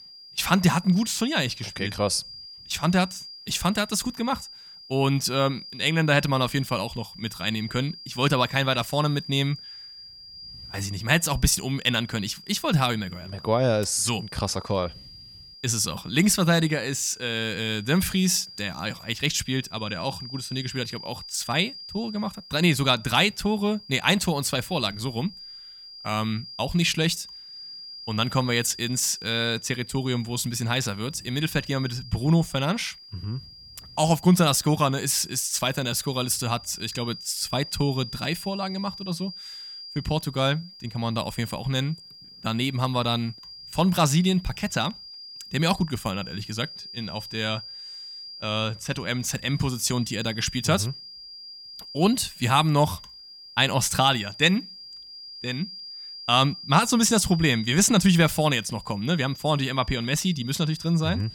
Ich fand, der hat ein gutes Turnier eigentlich gespielt. Okay, krass. Ich fand, der hat, ich fand, der hat das gut gemacht. Und ähm, in England, da hätte man auf jeden Fall auch noch mit reinnehmen können. Ich wollte aber keinen weiter vorne mitnehmen. Weiß ich nicht, man hätte es auch ein bisschen umändern können. Ich, ich wollte Harry Maguire. Machen. Maguire ist so. ein krasser Call. Ist es auch. Linksverteidiger ist äh, Dempfries, der eigentlich rechts spielt, aber der auch ein gutes Turnier gespielt hat. Ich glaube, auch zwei Tore gemacht hat. Drei, nee, sogar drei Tore. Nee, ein Tor und zwei Vorlagen. So rum. Ähm, auch nicht schlecht. Und dann kommen wir jetzt ins äh, Territorium, wo es ein bisschen heißer wird. Im Mittelfeld gehen wir mit Bruno Fernandes. Mhm. Auch aufgrund seiner Scorer. Ne, ist, ist Zweiter in der Scorerliste. Hat, ich glaube, zwei Tore, drei Vorlagen gemacht oder so für Portugal. Den kann man da auf jeden Fall auch nennen. Daneben haben wir dann von Brasilien Paqueta. Der mir auch gut gefallen hat, ehrlich gesagt, in, auf der äh, ZOM-ZM-Position, die er da gespielt mhm. hat. Und wir haben noch ein Australier, denn, denn ähm, man hat so ein bisschen das Problem. Wir wissen natürlich, wer vorne jetzt noch kommt. Ne? Wir haben vorne die MAP und Messi, die müssen natürlich drin sein.